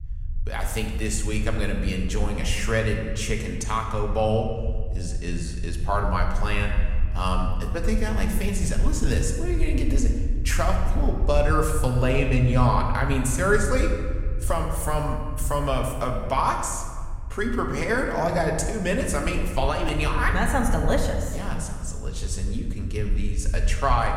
I think this week I'm going to be enjoying a shredded chicken taco bowl. Is is is part of my plan? Um, but they got like fancy stuff. Listen, to this we're going to get this truffle oh, butter filet mignon. I mean, seriously, from from from a a box. Pre-prepared, all I got at two minutes. I'm eating filet mignon. That sounds delicious. Yeah, it sounds delicious. And you can give these a try.